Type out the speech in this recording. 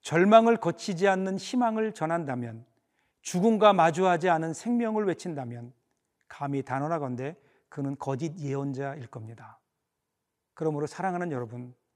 절망을 거치지 않는 희망을 전한다면. 죽음과 마주하지 않은 생명을 외친다면 감히 단언하건대 그는 거짓 예언자일 겁니다. 그러므로 사랑하는 여러분